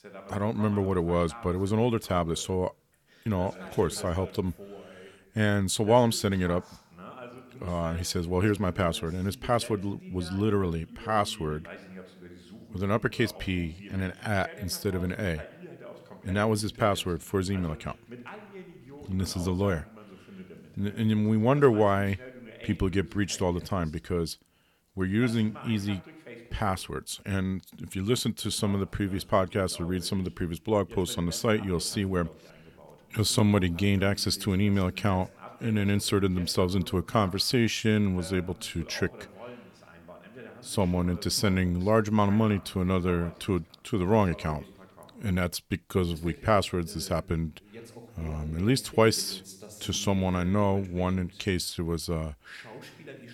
I don't remember what it was, but it was an older tablet. So, you know, of course, I helped him. And so, while I'm setting it up, uh, he says, "Well, here's my password." And his password was literally "password" with an uppercase P and an at instead of an A, and that was his password for his email account. And this is a lawyer, and then we wonder why people get breached all the time because we're using easy passwords and if you listen to some of the previous podcasts or read some of the previous blog posts on the site you'll see where somebody gained access to an email account and then inserted themselves into a conversation was able to trick someone into sending a large amount of money to another to to the wrong account and that's because of weak passwords this happened um, at least twice to someone i know one in case it was a